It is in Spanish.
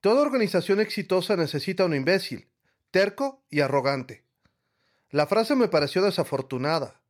Toda organización exitosa necesita a un imbécil, terco y arrogante. La frase me pareció desafortunada.